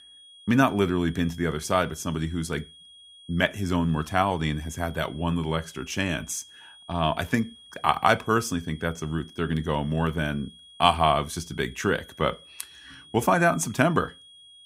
I mean, not literally been to the other side, but somebody who's like met his own mortality and has had that one little extra chance. Uh, I think, I, I personally think that's a route that they're going to go more than aha, it was just a big trick, but we'll find out in September.